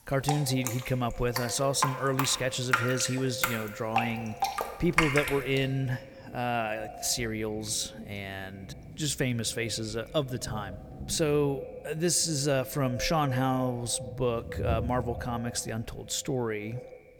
cartoons he would come up with, and I saw some early sketches of his. He was you know drawing people that were in uh, like the serials and just famous faces of the time. So this is uh, from Sean Howell's book uh, Marvel Comics: The Untold Story